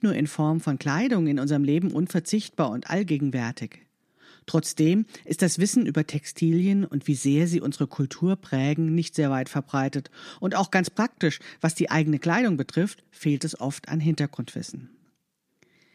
nur in Form von Kleidung in unserem Leben unverzichtbar und allgegenwärtig. Trotzdem ist das Wissen über Textilien und wie sehr sie unsere Kultur prägen nicht sehr weit verbreitet, und auch ganz praktisch, was die eigene Kleidung betrifft, fehlt es oft an Hintergrundwissen.